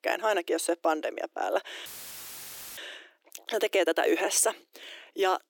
ainakin jos se on pandemia päällä. Ne tekee tätä yhdessä. Ja